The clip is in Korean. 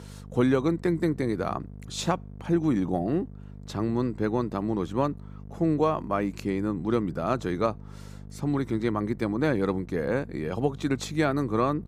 권력은 땡땡땡이다. 샵 #8910 장문 100원, 단문 50원 콩과 마이케이는 무료입니다. 저희가 선물이 굉장히 많기 때문에 여러분께 예, 허벅지를 치게 하는 그런